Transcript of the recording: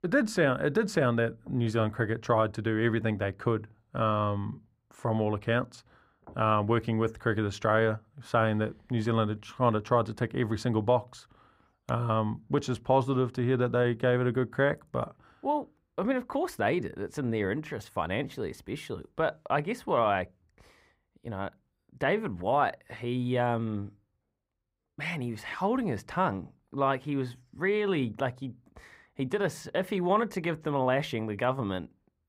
it did sound it did sound that New Zealand cricket tried to do everything they could. Um, from all accounts, um, working with Cricket Australia, saying that New Zealand had kind of tried to tick every single box, um, which is positive to hear that they gave it a good crack. But well, I mean, of course they did. It's in their interest financially, especially. But I guess what I you know david white he um, man he was holding his tongue like he was really like he, he did a if he wanted to give them a lashing the government